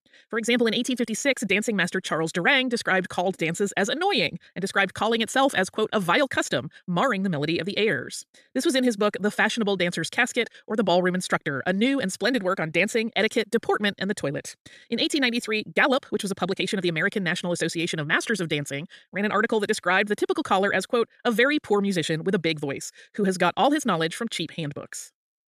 For example, in 1856, dancing master Charles Durang described called dances as annoying and described calling itself as, quote, a vile custom, marring the melody of the airs. This was in his book The Fashionable Dancer's Casket or The Ballroom Instructor, a new and splendid work on dancing, etiquette, deportment, and the toilet. In 1893, Gallup, which was a publication of the American National Association of Masters of Dancing, ran an article that described the typical caller as, quote, a very poor musician with a big voice, who has got all his knowledge from cheap handbooks.